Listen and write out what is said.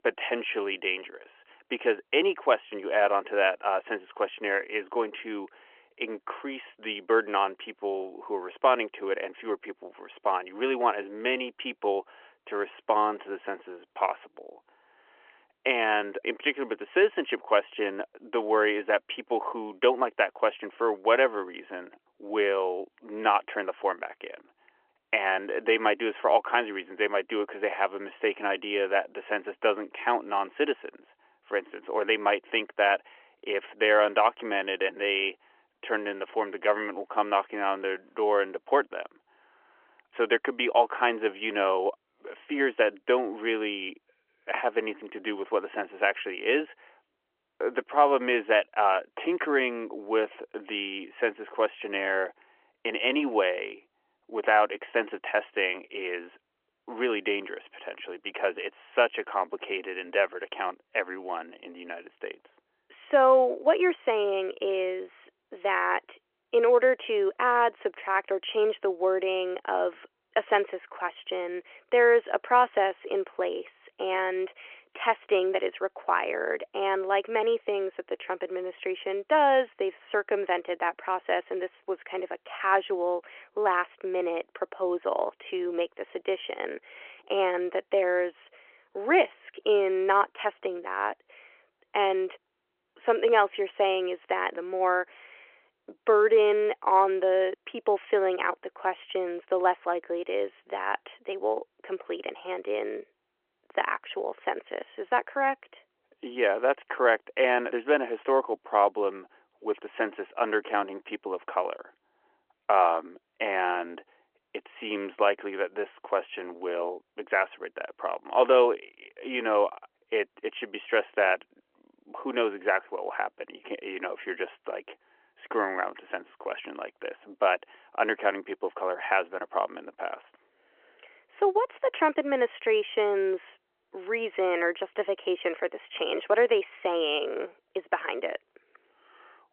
potentially dangerous because any question you add onto that uh, census questionnaire is going to increase the burden on people who are responding to it and fewer people will respond. You really want as many people to respond to the census as possible. And in particular with the citizenship question, the worry is that people who don't like that question for whatever reason will not turn the form back in and they might do this for all kinds of reasons. they might do it because they have a mistaken idea that the census doesn't count non-citizens, for instance, or they might think that if they're undocumented and they turn in the form, the government will come knocking on their door and deport them. so there could be all kinds of, you know, fears that don't really have anything to do with what the census actually is. the problem is that uh, tinkering with the census questionnaire in any way, Without extensive testing, is really dangerous potentially because it's such a complicated endeavor to count everyone in the United States. So what you're saying is that in order to add, subtract, or change the wording of a census question. There's a process in place and testing that is required. And like many things that the Trump administration does, they've circumvented that process. And this was kind of a casual last minute proposal to make this addition. And that there's risk in not testing that. And something else you're saying is that the more. Burden on the people filling out the questions, the less likely it is that they will complete and hand in the actual census. Is that correct? Yeah, that's correct. And there's been a historical problem with the census undercounting people of color, um, and it seems likely that this question will exacerbate that problem. Although, you know, it it should be stressed that who knows exactly what will happen. You can't, you know, if you're just like. Screwing around with a census question like this, but undercounting people of color has been a problem in the past. So what's the Trump administration's reason or justification for this change? What are they saying is behind it?